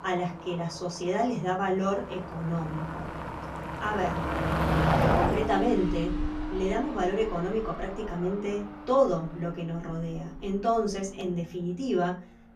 a las que la sociedad les da valor económico. A ver, concretamente, le damos valor económico a prácticamente todo lo que nos rodea. Entonces, en definitiva,